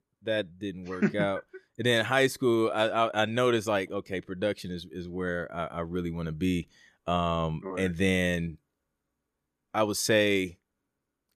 That didn't work out. and then in high school, I, I I noticed like, okay, production is is where I, I really want to be. Um Boy. and then I would say